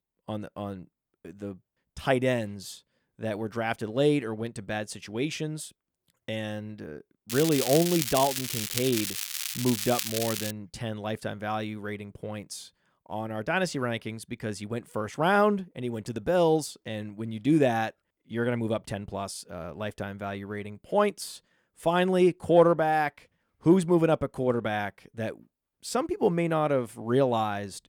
on the, on the tight ends that were drafted late or went to bad situations. And uh, really, only Dalton Kincaid moved up more than 10 lifetime value rating points on our dynasty rankings because he went first round and he went to the Bills and when you do that you're going to move up 10 plus uh, lifetime value rating points. Finally, quarterback, who's moving up a quarterback that some people may not have realized